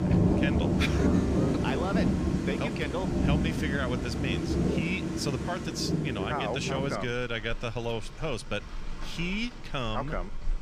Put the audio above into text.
kendall i love it thank help, you kendall help me figure out what this means he so the part that's you know i how, get the how show how is good i got the hello host but he come. How come